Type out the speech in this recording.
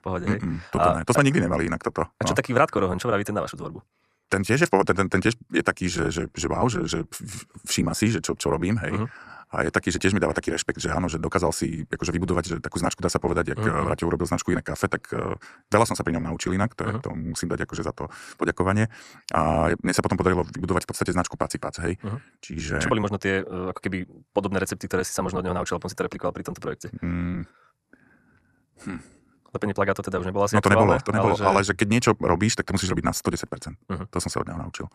v pohode, hej? Uh-huh. Toto A... ne. to sme A... nikdy nemali inak toto. No. A čo taký vrátko rohoň, čo vraví ten na vašu tvorbu? Ten, po... ten, ten, ten tiež je taký, že wow, že, že, že, že, že všíma si, že čo, čo robím, hej? Uh-huh. A je taký, že tiež mi dáva taký rešpekt, že áno, že dokázal si akože, vybudovať že takú značku, dá sa povedať, jak Vraťo uh-huh. urobil značku Iné kafe, tak uh, veľa som sa pri ňom naučil inak, to, uh-huh. je, to musím dať akože, za to poďakovanie. A mne sa potom podarilo vybudovať v podstate značku Paci Pac, hej. Uh-huh. Čiže... Čo boli možno tie ako keby podobné recepty, ktoré si sa možno od neho naučil, a potom si to replikoval pri tomto projekte? Hmm... Hm. Lepenie plagátov teda už nebolo asi. No to, aktívale, nebolo, to nebolo. Ale, že... ale že keď niečo robíš, tak to musíš robiť na 110 uh-huh. To som sa od neho naučil.